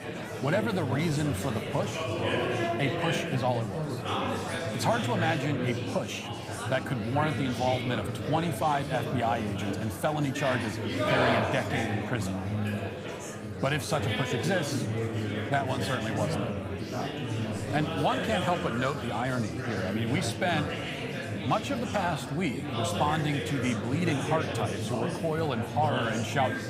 Whatever the reason for the push, a push is all it was. It's hard to imagine a push that could warrant the involvement of 25 FBI agents and felony charges carrying a decade in prison. But if such a push exists, that one certainly wasn't it. And one can't help but note the irony here. I mean, we spent much of the past week responding to the bleeding heart types who recoil in horror and shout